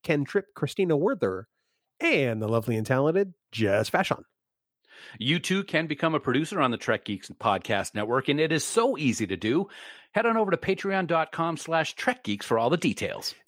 Ken Tripp, Christina Werther, and the lovely and talented Jess Fashon you too can become a producer on the trek geeks podcast network and it is so easy to do head on over to patreon.com slash trek geeks for all the details